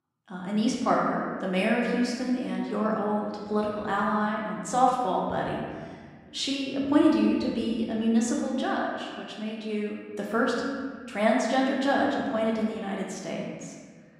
uh, Anise Parker, the mayor of Houston, and your old political ally and softball buddy, she appointed you to be a municipal judge, which made you the first transgender judge appointed in the United States.